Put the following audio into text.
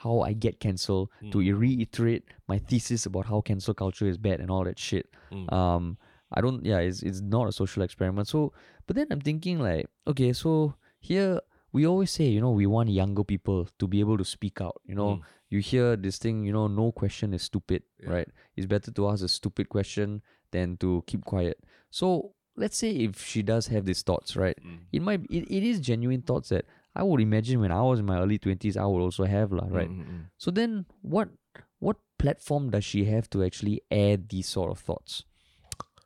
i get canceled mm. to reiterate my thesis about how cancel culture is bad and all that shit mm. um, i don't yeah it's it's not a social experiment so but then i'm thinking like okay so here we always say you know we want younger people to be able to speak out you know mm. you hear this thing you know no question is stupid yeah. right it's better to ask a stupid question than to keep quiet so let's say if she does have these thoughts right mm. it might it, it is genuine thoughts that i would imagine when i was in my early 20s i would also have like right mm-hmm. so then what what platform does she have to actually add these sort of thoughts